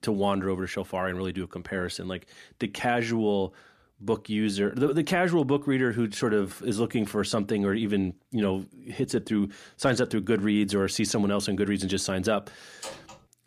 to wander over to Shelfari and really do a comparison. Like the casual. Book user, the the casual book reader who sort of is looking for something, or even you know hits it through signs up through Goodreads, or sees someone else in Goodreads and just signs up.